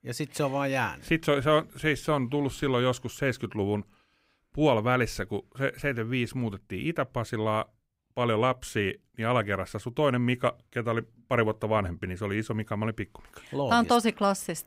Ja sitten se on vain jäänyt. Sit se, on, se, on, siis se on tullut silloin joskus 70-luvun puolivälissä, kun se, 75 muutettiin Itäpasilla, paljon lapsia ja niin alakerrassa su toinen Mika, ketä oli pari vuotta vanhempi, niin se oli iso Mika, mä olin pikku. Mika. Tämä on tosi